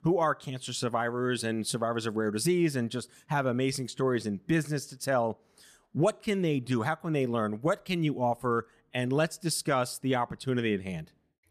who are cancer survivors and survivors of rare disease and just have amazing stories and business to tell what can they do how can they learn what can you offer and let's discuss the opportunity at hand